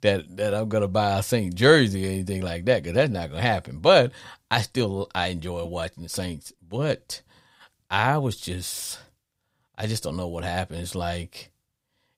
that I'm going to buy a Saint jersey or anything like that because that's not going to happen. But I still I enjoy watching the Saints. But I was just, I just don't know what happens. Like